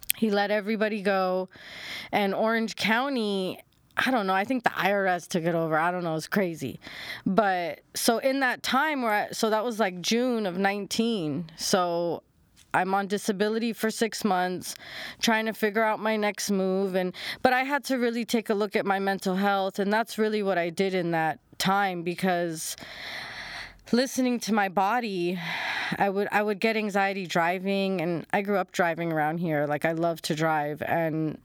he let everybody go and Orange County I don't know I think the IRS took it over I don't know it's crazy but so in that time where I, so that was like June of 19 so I'm on disability for six months trying to figure out my next move and but I had to really take a look at my mental health and that's really what I did in that time because listening to my body, I would I would get anxiety driving and I grew up driving around here. Like I love to drive and